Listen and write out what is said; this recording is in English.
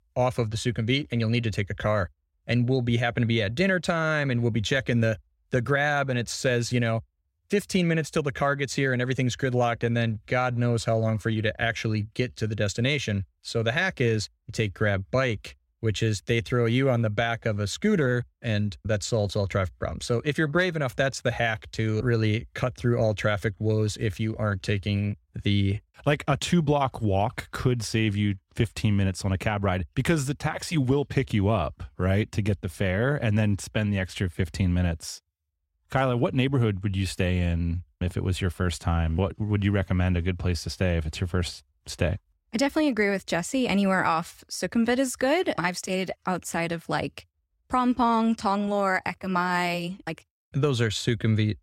off of the Sukhumvit and, and you'll need to take a car and we'll be happen to be at dinner time and we'll be checking the the grab and it says you know. 15 minutes till the car gets here and everything's gridlocked, and then God knows how long for you to actually get to the destination. So, the hack is you take grab bike, which is they throw you on the back of a scooter and that solves all traffic problems. So, if you're brave enough, that's the hack to really cut through all traffic woes if you aren't taking the. Like a two block walk could save you 15 minutes on a cab ride because the taxi will pick you up, right, to get the fare and then spend the extra 15 minutes kyla what neighborhood would you stay in if it was your first time what would you recommend a good place to stay if it's your first stay i definitely agree with jesse anywhere off sukhumvit is good i've stayed outside of like prompong tonglor ekamai like those are sukhumvit